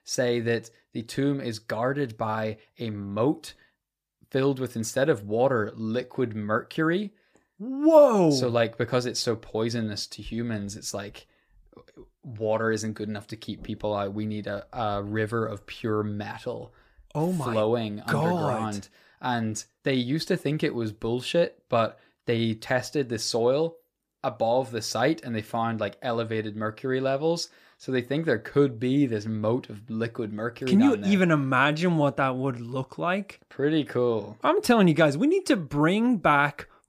say that the tomb is guarded by a moat filled with instead of water, liquid mercury. Whoa. So like because it's so poisonous to humans, it's like water isn't good enough to keep people out. We need a, a river of pure metal oh my flowing God. underground. And they used to think it was bullshit, but they tested the soil above the site and they found like elevated mercury levels. So they think there could be this moat of liquid mercury. Can down you there. even imagine what that would look like? Pretty cool. I'm telling you guys, we need to bring back